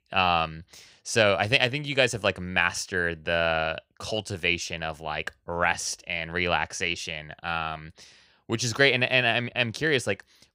um so i think i think you guys have like mastered the Cultivation of like rest and relaxation, um, which is great. And and I'm I'm curious, like,